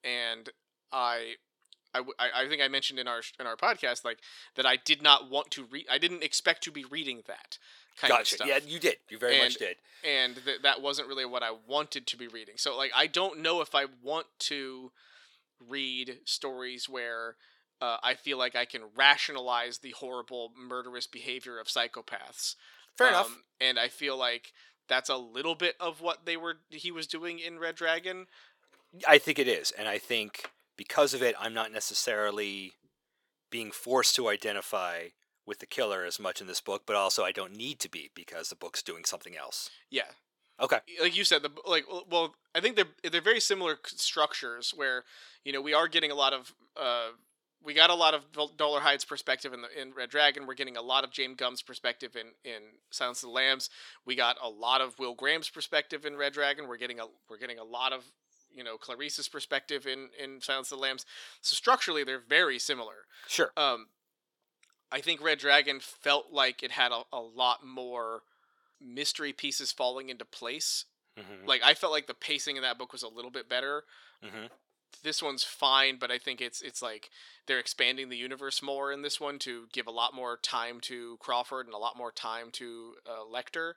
and i i i think i mentioned in our in our podcast like that i did not want to read i didn't expect to be reading that Gotcha. Yeah, you did. You very and, much did, and th- that wasn't really what I wanted to be reading. So, like, I don't know if I want to read stories where uh, I feel like I can rationalize the horrible, murderous behavior of psychopaths. Fair um, enough. And I feel like that's a little bit of what they were. He was doing in Red Dragon. I think it is, and I think because of it, I'm not necessarily being forced to identify. With the killer as much in this book, but also I don't need to be because the book's doing something else. Yeah. Okay. Like you said, the like well, I think they're they're very similar structures where you know we are getting a lot of uh we got a lot of dollar Dollarhide's perspective in the in Red Dragon. We're getting a lot of James Gum's perspective in in Silence of the Lambs. We got a lot of Will Graham's perspective in Red Dragon. We're getting a we're getting a lot of you know Clarice's perspective in in Silence of the Lambs. So structurally, they're very similar. Sure. Um. I think Red Dragon felt like it had a, a lot more mystery pieces falling into place. Mm-hmm. Like I felt like the pacing in that book was a little bit better. Mm-hmm. This one's fine, but I think it's it's like they're expanding the universe more in this one to give a lot more time to Crawford and a lot more time to uh, Lecter,